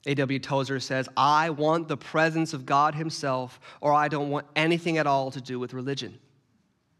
A.W. Tozer says, I want the presence of God Himself, or I don't want anything at all to do with religion.